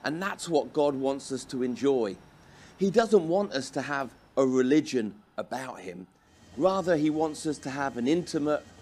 and that's what God wants us to enjoy. He doesn't want us to have a religion about Him, rather, He wants us to have an intimate